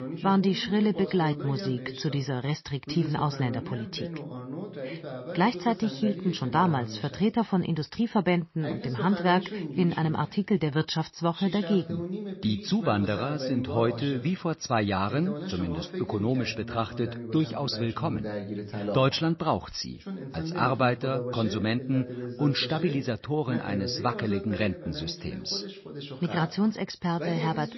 waren die schrille Begleitmusik zu dieser restriktiven Ausländerpolitik. Gleichzeitig hielten schon damals Vertreter von Industrieverbänden und dem Handwerk in einem Artikel der Wirtschaftswoche dagegen. Die Zuwanderer sind heute wie vor zwei Jahren, zumindest ökonomisch betrachtet, durchaus willkommen. Deutschland braucht sie als Arbeiter, Konsumenten und Stabilisatoren eines wackeligen Rentensystems. Migrationsexperte Herbert